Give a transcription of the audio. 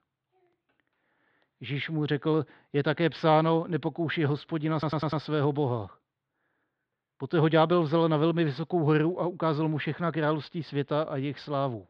Ježíš mu řekl, je také psáno, nepokoušej hospodina svého boha. Poté ho ďábel vzal na velmi vysokou horu a ukázal mu všechna království světa a jejich slávu.